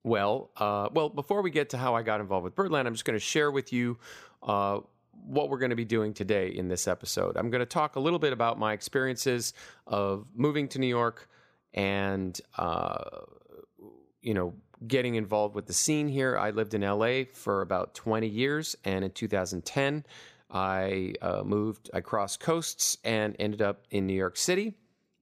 Well, uh, well, before we get to how I got involved with Birdland, I'm just going to share with you uh, what we're going to be doing today in this episode. I'm going to talk a little bit about my experiences of moving to New York, and uh, you know. Getting involved with the scene here. I lived in LA for about 20 years, and in 2010, I uh, moved. I crossed coasts and ended up in New York City.